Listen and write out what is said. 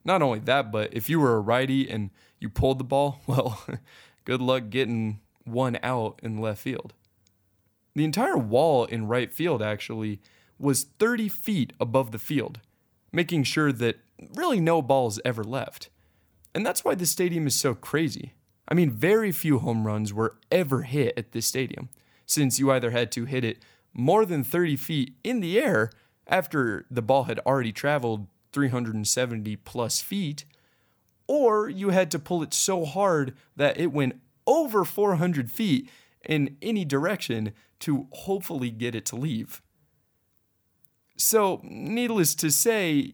Not only that, but if you were a righty and you pulled the ball, well, good luck getting one out in left field. The entire wall in right field actually was 30 feet above the field, making sure that really no balls ever left and that's why the stadium is so crazy i mean very few home runs were ever hit at this stadium since you either had to hit it more than 30 feet in the air after the ball had already traveled 370 plus feet or you had to pull it so hard that it went over 400 feet in any direction to hopefully get it to leave so needless to say